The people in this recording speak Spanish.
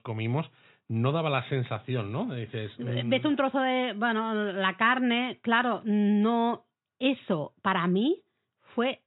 comimos, no daba la sensación, ¿no? Dices... Ves un trozo de, bueno, la carne, claro, no, eso para mí fue